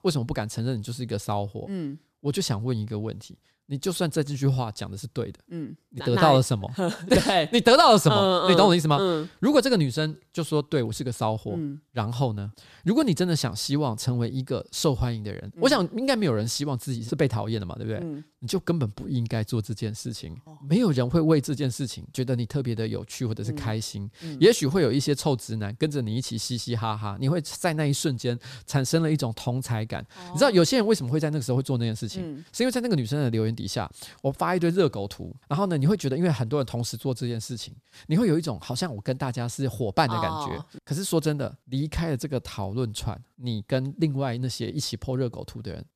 为什么不敢承认你就是一个骚货？”嗯，我就想问一个问题。你就算在这句话讲的是对的，嗯，你得到了什么？對, 对，你得到了什么？嗯、你懂我的意思吗、嗯？如果这个女生就说“对我是个骚货”，嗯，然后呢？如果你真的想希望成为一个受欢迎的人，嗯、我想应该没有人希望自己是被讨厌的嘛，对不对？嗯、你就根本不应该做这件事情。没有人会为这件事情觉得你特别的有趣或者是开心。嗯、也许会有一些臭直男跟着你一起嘻嘻哈哈，你会在那一瞬间产生了一种同才感、哦。你知道有些人为什么会在那个时候会做那件事情？嗯、是因为在那个女生的留言。底下，我发一堆热狗图，然后呢，你会觉得，因为很多人同时做这件事情，你会有一种好像我跟大家是伙伴的感觉。哦、可是说真的，离开了这个讨论串，你跟另外那些一起破热狗图的人